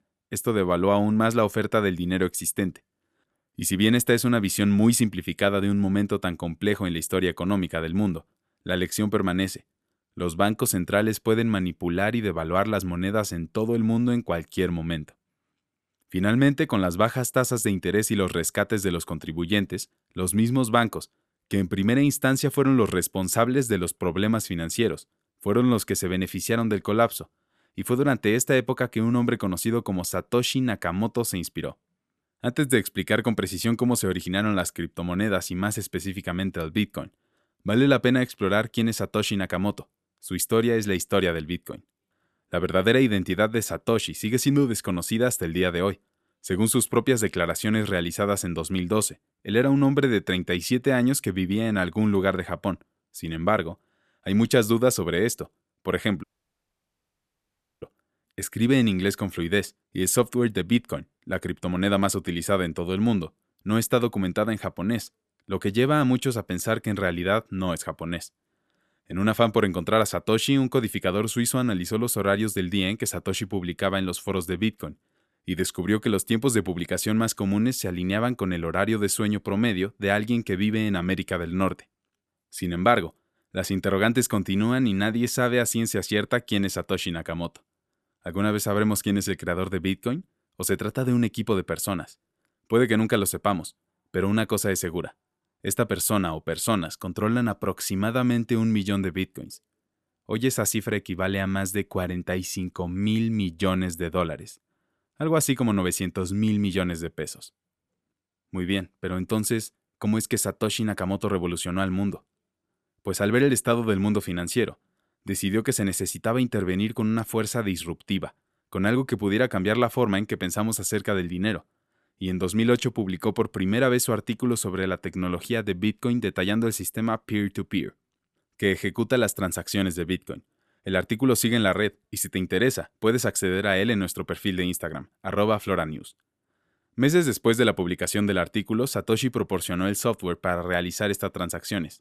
esto devaluó aún más la oferta del dinero existente. Y si bien esta es una visión muy simplificada de un momento tan complejo en la historia económica del mundo, la lección permanece. Los bancos centrales pueden manipular y devaluar las monedas en todo el mundo en cualquier momento. Finalmente, con las bajas tasas de interés y los rescates de los contribuyentes, los mismos bancos, que en primera instancia fueron los responsables de los problemas financieros, fueron los que se beneficiaron del colapso, y fue durante esta época que un hombre conocido como Satoshi Nakamoto se inspiró. Antes de explicar con precisión cómo se originaron las criptomonedas y más específicamente el Bitcoin, vale la pena explorar quién es Satoshi Nakamoto. Su historia es la historia del Bitcoin. La verdadera identidad de Satoshi sigue siendo desconocida hasta el día de hoy. Según sus propias declaraciones realizadas en 2012, él era un hombre de 37 años que vivía en algún lugar de Japón. Sin embargo, hay muchas dudas sobre esto. Por ejemplo, escribe en inglés con fluidez, y el software de Bitcoin, la criptomoneda más utilizada en todo el mundo, no está documentada en japonés, lo que lleva a muchos a pensar que en realidad no es japonés. En un afán por encontrar a Satoshi, un codificador suizo analizó los horarios del día en que Satoshi publicaba en los foros de Bitcoin, y descubrió que los tiempos de publicación más comunes se alineaban con el horario de sueño promedio de alguien que vive en América del Norte. Sin embargo, las interrogantes continúan y nadie sabe a ciencia cierta quién es Satoshi Nakamoto. ¿Alguna vez sabremos quién es el creador de Bitcoin? ¿O se trata de un equipo de personas? Puede que nunca lo sepamos, pero una cosa es segura. Esta persona o personas controlan aproximadamente un millón de bitcoins. Hoy esa cifra equivale a más de 45 mil millones de dólares. Algo así como 900 mil millones de pesos. Muy bien, pero entonces, ¿cómo es que Satoshi Nakamoto revolucionó al mundo? Pues al ver el estado del mundo financiero, decidió que se necesitaba intervenir con una fuerza disruptiva, con algo que pudiera cambiar la forma en que pensamos acerca del dinero. Y en 2008 publicó por primera vez su artículo sobre la tecnología de Bitcoin detallando el sistema peer-to-peer, que ejecuta las transacciones de Bitcoin. El artículo sigue en la red y si te interesa, puedes acceder a él en nuestro perfil de Instagram, floranews. Meses después de la publicación del artículo, Satoshi proporcionó el software para realizar estas transacciones.